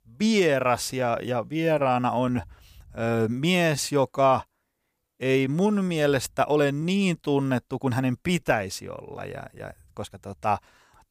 vieras ja, ja vieraana on ö, mies, joka ei mun mielestä ole niin tunnettu kuin hänen pitäisi olla. Ja, ja, koska tota...